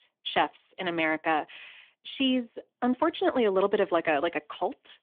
chefs in America, she's unfortunately a little bit of like a like a cult